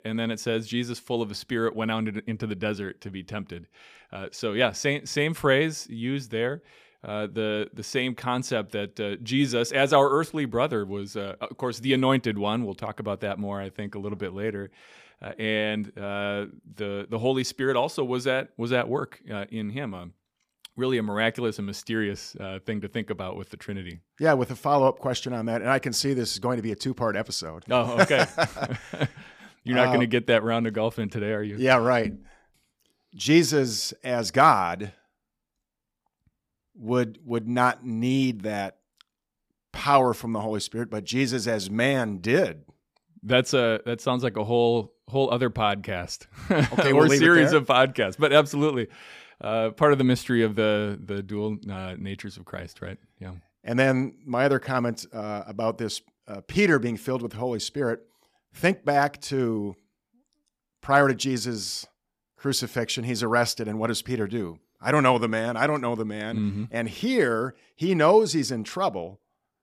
And then it says Jesus, full of the Spirit, went out into the desert to be tempted. Uh, so yeah, same same phrase used there. Uh, the the same concept that uh, Jesus, as our earthly brother, was uh, of course the anointed one. We'll talk about that more, I think, a little bit later. Uh, and uh, the the Holy Spirit also was at was at work uh, in him. A, really, a miraculous and mysterious uh, thing to think about with the Trinity. Yeah, with a follow up question on that, and I can see this is going to be a two part episode. Oh, okay. You're not uh, going to get that round of golf in today, are you? Yeah, right. Jesus as God would would not need that power from the Holy Spirit, but Jesus as man did. That's a that sounds like a whole. Whole other podcast or okay, we'll series of podcasts, but absolutely uh, part of the mystery of the, the dual uh, natures of Christ, right? Yeah. And then my other comment uh, about this uh, Peter being filled with the Holy Spirit, think back to prior to Jesus' crucifixion, he's arrested. And what does Peter do? I don't know the man. I don't know the man. Mm-hmm. And here he knows he's in trouble,